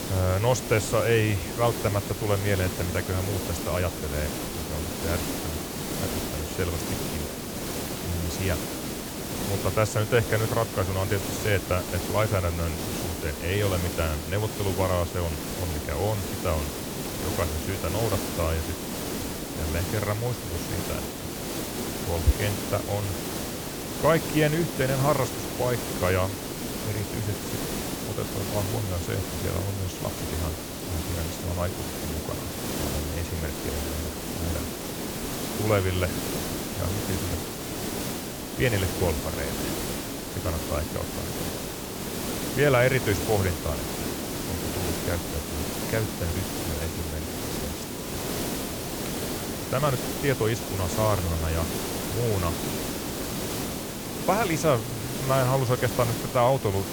ö, nosteessa ei välttämättä tule mieleen, että mitäköhän muut tästä ajattelee ja se on sitten ärsyttänyt, ärsyttänyt selvästikin ihmisiä. Mutta tässä nyt ehkä nyt ratkaisuna on tietysti se, että, että lainsäädännön suhteen ei ole mitään neuvotteluvaraa, se on, on mikä on, sitä on jokaisen syytä noudattaa ja sitten jälleen kerran muistutus siitä, että golfkenttä on kaikkien yhteinen harrastuspaikka ja erityisesti otetaan vaan huomioon se, että siellä on myös lapset ihan, ihan siinä, missä on aikuisetkin mukana. Me olemme esimerkkejä meidän, meidän tuleville ja nykyisille pienille golfareille. Se kannattaa ehkä ottaa niin vielä erityispohdintaan, että onko tullut käyttäydyttyä esimerkillisesti. Mutta tämä nyt tietoiskuna saarnana ja muuna. Vähän lisää, mä en halunnut oikeastaan nyt tätä